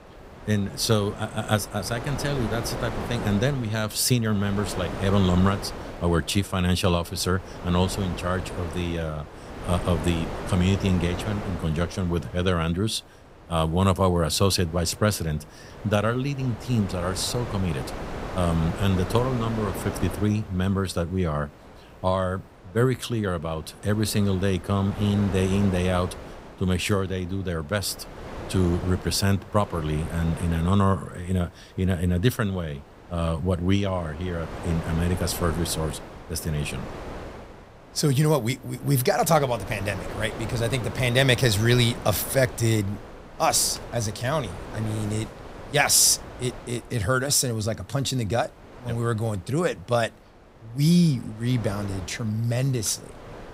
And so, uh, as as I can tell you, that's the type of thing. And then we have senior members like Evan Lomratz, our chief financial officer, and also in charge of the uh, uh, of the community engagement in conjunction with Heather Andrews, uh, one of our associate vice president, that are leading teams that are so committed. Um, and the total number of 53 members that we are are very clear about every single day come in day in day out to make sure they do their best to represent properly and in an honor, in, a, in, a, in a different way uh, what we are here at, in America's first resource destination. So you know what, we, we we've gotta talk about the pandemic, right? Because I think the pandemic has really affected us as a county. I mean, it yes, it it it hurt us and it was like a punch in the gut when yep. we were going through it, but we rebounded tremendously